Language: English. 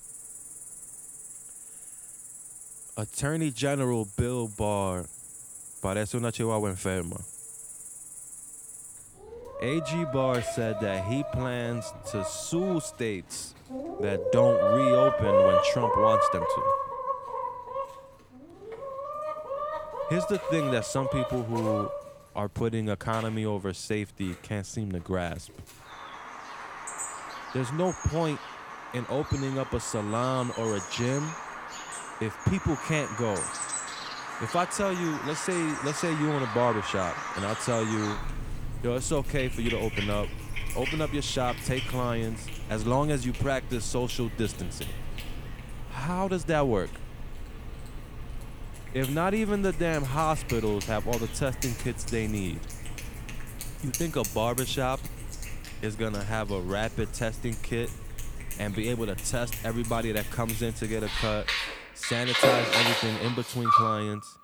Attorney General Bill Barr parece una chihuahua enferma. AG Barr said that he plans to sue states that don't reopen when Trump wants them to. Here's the thing that some people who are putting economy over safety can't seem to grasp. There's no point in opening up a salon or a gym if people can't go. If I tell you, let's say, let's say you own a barbershop and I tell you, yo, it's okay for you to open up, open up your shop, take clients as long as you practice social distancing. How does that work? If not even the damn hospitals have all the testing kits they need, you think a barbershop is gonna have a rapid testing kit and be able to test everybody that comes in to get a cut, sanitize everything in between clients,